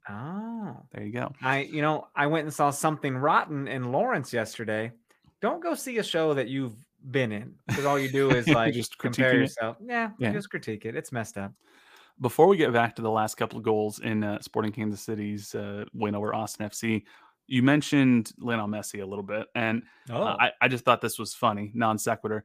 oh there you go i you know i went and saw something rotten in lawrence yesterday don't go see a show that you've Been in because all you do is like just compare yourself, yeah, just critique it. It's messed up. Before we get back to the last couple of goals in uh, Sporting Kansas City's uh, win over Austin FC, you mentioned Lionel Messi a little bit, and uh, I I just thought this was funny non sequitur.